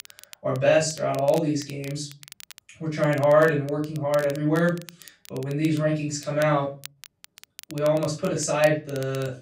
our best throughout all these games we're trying hard and working hard everywhere but when these rankings come out we almost put aside the